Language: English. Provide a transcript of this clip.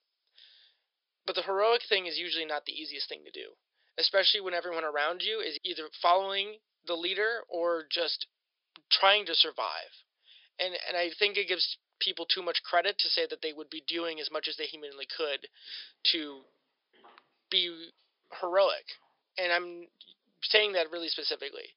But the heroic thing is usually not the easiest thing to do, especially when everyone around you is either following the leader or just trying to survive. And, and I think it gives people too much credit to say that they would be doing as much as they humanly could to be heroic. And I'm saying that really specifically.